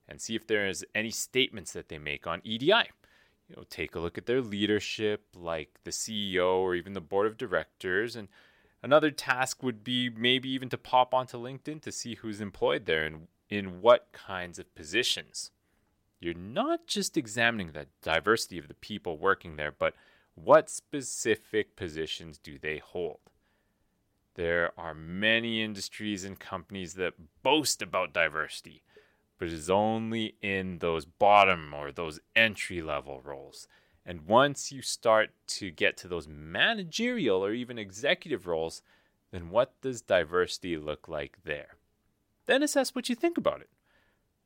and see if there is any statements that they make on EDI. You know, take a look at their leadership, like the CEO or even the board of directors, and another task would be maybe even to pop onto LinkedIn to see who's employed there and in what kinds of positions? You're not just examining the diversity of the people working there, but what specific positions do they hold? There are many industries and companies that boast about diversity, but it is only in those bottom or those entry level roles. And once you start to get to those managerial or even executive roles, then what does diversity look like there? Then assess what you think about it.